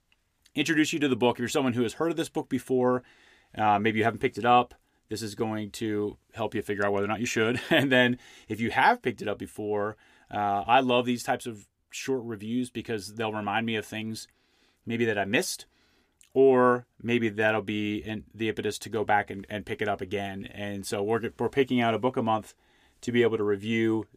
introduce you to the book. If you're someone who has heard of this book before, uh, maybe you haven't picked it up, this is going to help you figure out whether or not you should. And then, if you have picked it up before, uh, I love these types of short reviews because they'll remind me of things maybe that I missed, or maybe that'll be in the impetus to go back and, and pick it up again. And so, we're, we're picking out a book a month to be able to review